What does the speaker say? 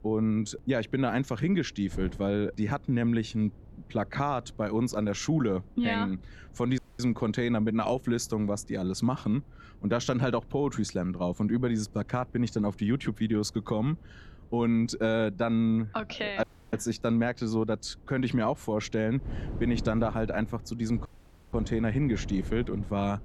Und ja, ich bin da einfach hingestiefelt, weil die hatten nämlich ein Plakat bei uns an der Schule hängen yeah. von diesem Container mit einer Auflistung, was die alles machen. Und da stand halt auch Poetry Slam drauf. Und über dieses Plakat bin ich dann auf die YouTube-Videos gekommen. Und äh, dann, okay. als ich dann merkte, so, das könnte ich mir auch vorstellen, bin ich dann da halt einfach zu diesem Container hingestiefelt und war